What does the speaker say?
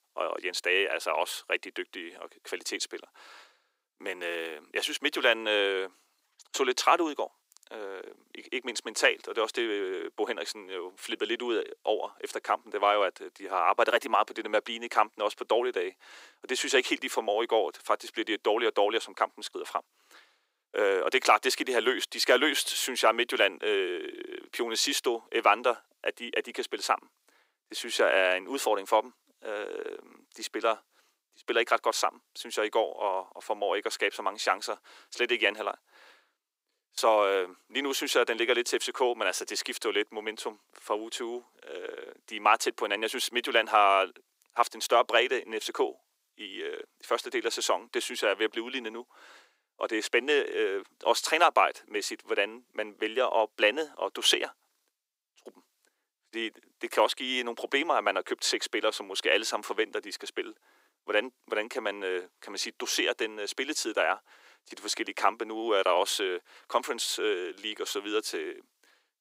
og, og Jens Dage. Altså også rigtig dygtige og kvalitetsspillere. Men øh, jeg synes, Midtjylland øh, tog lidt træt ud i går. Uh, ikke, ikke, mindst mentalt, og det er også det, Bo Henriksen jo lidt ud af, over efter kampen. Det var jo, at de har arbejdet rigtig meget på det der med at blive i kampen, og også på dårlige dage. Og det synes jeg ikke helt, de formår i går. Faktisk bliver det dårligere og dårligere, som kampen skrider frem. Uh, og det er klart, det skal de have løst. De skal have løst, synes jeg, Midtjylland, øh, uh, Pione Sisto, Evander, at de, at de kan spille sammen. Det synes jeg er en udfordring for dem. Uh, de spiller... De spiller ikke ret godt sammen, synes jeg, i går, og, og formår ikke at skabe så mange chancer. Slet ikke igen heller så øh, lige nu synes jeg, at den ligger lidt til FCK, men altså, det skifter jo lidt momentum fra uge til øh, De er meget tæt på hinanden. Jeg synes, at Midtjylland har haft en større bredde end FCK i øh, første del af sæsonen. Det synes jeg er ved at blive udlignet nu. Og det er spændende, øh, også trænarbejdmæssigt, hvordan man vælger at blande og dosere truppen. Fordi det kan også give nogle problemer, at man har købt seks spillere, som måske alle sammen forventer, at de skal spille. Hvordan, hvordan kan man øh, kan man sige dosere den øh, spilletid, der er? de forskellige kampe. Nu er der også øh, Conference øh, League og så videre til,